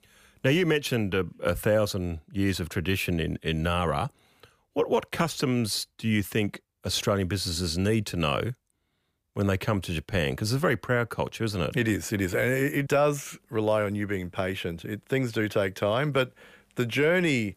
Now you mentioned a 1000 years of tradition in, in Nara. What what customs do you think Australian businesses need to know when they come to Japan because it's a very proud culture, isn't it? It is, it is. And it, it does rely on you being patient. It, things do take time, but the journey